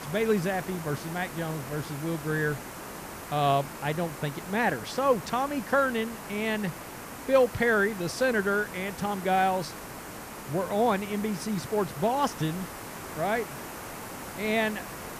Bailey Zappi versus Mac Jones versus Will Greer. Uh, I don't think it matters. So, Tommy Kernan and Phil Perry, the senator, and Tom Giles were on NBC Sports Boston, right? And.